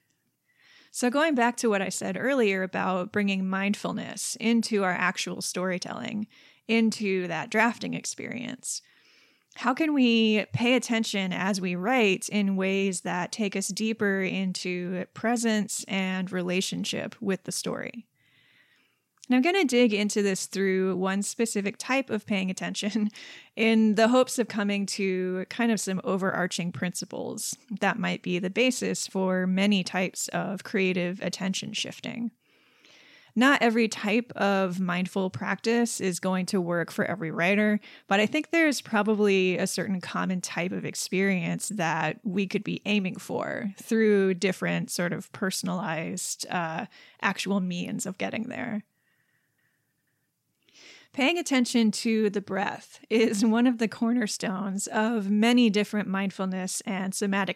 So, going back to what I said earlier about bringing mindfulness into our actual storytelling, into that drafting experience, how can we pay attention as we write in ways that take us deeper into presence and relationship with the story? And I'm going to dig into this through one specific type of paying attention in the hopes of coming to kind of some overarching principles that might be the basis for many types of creative attention shifting. Not every type of mindful practice is going to work for every writer, but I think there's probably a certain common type of experience that we could be aiming for through different sort of personalized uh, actual means of getting there. Paying attention to the breath is one of the cornerstones of many different mindfulness and